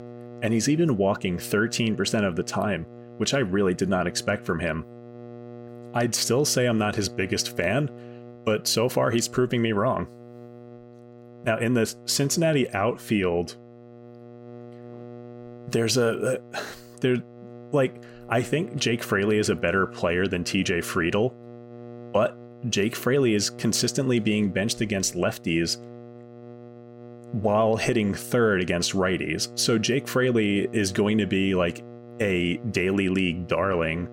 and he's even walking 13% of the time, which I really did not expect from him. I'd still say I'm not his biggest fan, but so far he's proving me wrong. Now, in the Cincinnati outfield, there's a uh, there's, like I think Jake Fraley is a better player than TJ. Friedel, but Jake Fraley is consistently being benched against lefties while hitting third against righties. So Jake Fraley is going to be like a daily league darling